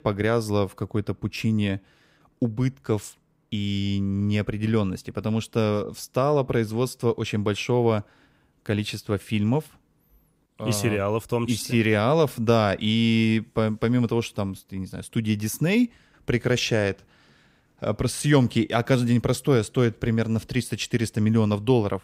погрязла в какой-то пучине убытков и неопределенности, потому что встало производство очень большого количества фильмов. — И э, сериалов в том числе. — И сериалов, да. И по- помимо того, что там, я не знаю, студия Дисней прекращает про съемки, а каждый день простое стоит примерно в 300-400 миллионов долларов.